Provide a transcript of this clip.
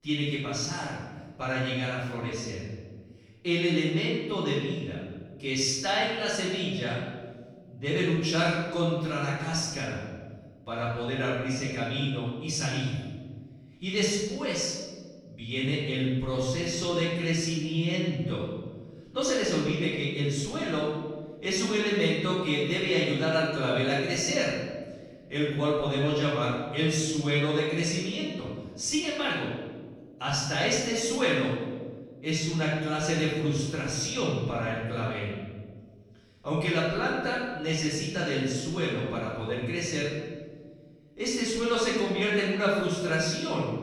tiene que pasar para llegar a florecer. El elemento de vida que está en la semilla debe luchar contra la cáscara para poder abrirse camino y salir. Y después viene el proceso de crecimiento. No se les olvide que el suelo es un elemento que debe ayudar al clavel a crecer, el cual podemos llamar el suelo de crecimiento. Sin embargo, hasta este suelo es una clase de frustración para el clavel. Aunque la planta necesita del suelo para poder crecer, este suelo se convierte en una frustración